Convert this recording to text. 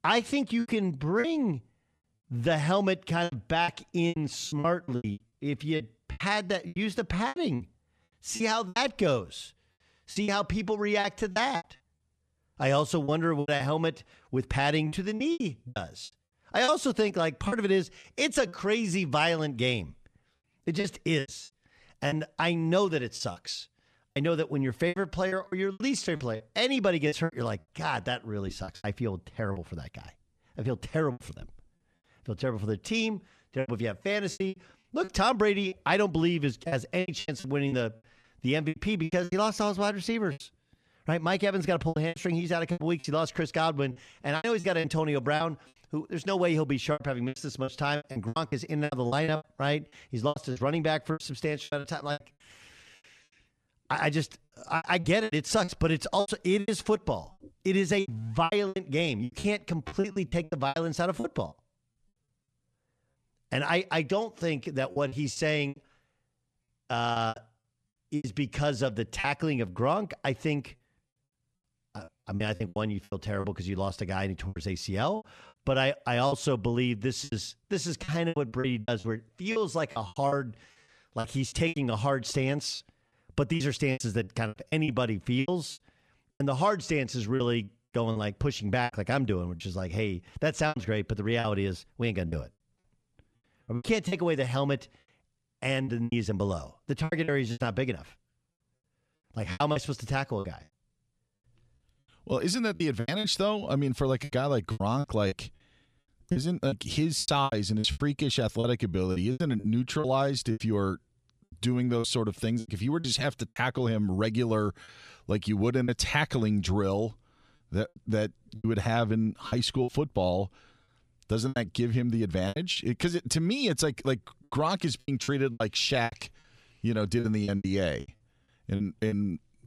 I think you can bring the helmet kind of back in smartly. If you had that, use the padding, see how that goes. See how people react to that. I also wonder what a helmet with padding to the knee does. I also think like part of it is it's a crazy violent game. It just is. And I know that it sucks. I know that when your favorite player or your least favorite player anybody gets hurt, you're like, God, that really sucks. I feel terrible for that guy. I feel terrible for them. I feel terrible for their team. Terrible if you have fantasy. Look, Tom Brady, I don't believe, is has any chance of winning the the MVP because he lost all his wide receivers. Right? Mike Evans got to pull hamstring. He's out a couple weeks. He lost Chris Godwin. And I know he's got Antonio Brown, who there's no way he'll be sharp having missed this much time. And Gronk is in and out of the lineup, right? He's lost his running back for a substantial amount of time. Like I just I, I get it. It sucks, but it's also it is football. It is a violent game. You can't completely take the violence out of football. And I I don't think that what he's saying, uh, is because of the tackling of Gronk. I think, I mean, I think one you feel terrible because you lost a guy and he tore his ACL. But I I also believe this is this is kind of what Brady does, where it feels like a hard like he's taking a hard stance. But these are stances that kind of anybody feels. And the hard stance is really going like pushing back like I'm doing, which is like, hey, that sounds great, but the reality is we ain't gonna do it. Or we can't take away the helmet and the knees and below. The target area is just not big enough. Like, how am I supposed to tackle a guy? Well, isn't that the advantage though? I mean, for like a guy like Gronk, like, isn't like his size and his freakish athletic ability, isn't it neutralized if you're doing those sort of things like if you were to just have to tackle him regular like you would in a tackling drill that that you would have in high school football doesn't that give him the advantage because it, it, to me it's like like Gronk is being treated like Shaq you know did in the NBA and and